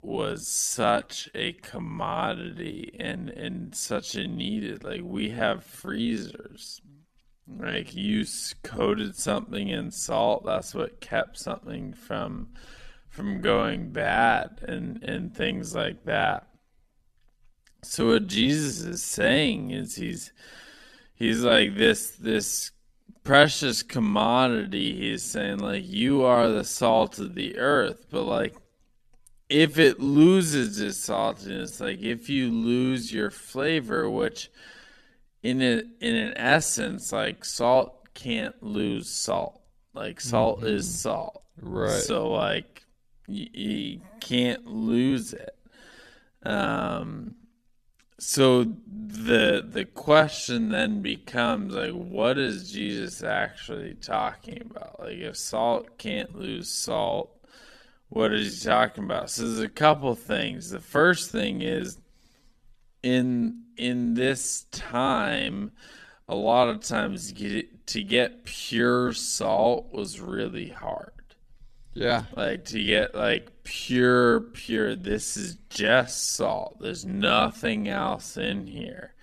was such a commodity and and such a needed. Like we have freezers, like you s- coated something in salt. That's what kept something from from going bad and and things like that. So what Jesus is saying is he's he's like this this precious commodity. He's saying like you are the salt of the earth. But like if it loses its saltiness, like if you lose your flavor, which in a, in an essence like salt can't lose salt. Like salt mm-hmm. is salt. Right. So like you, you can't lose it. Um, so the, the question then becomes like, what is Jesus actually talking about? Like, if salt can't lose salt, what is he talking about? So there's a couple things. The first thing is, in in this time, a lot of times to get, to get pure salt was really hard. Yeah, like to get like pure pure. This is just salt. There's nothing else in here.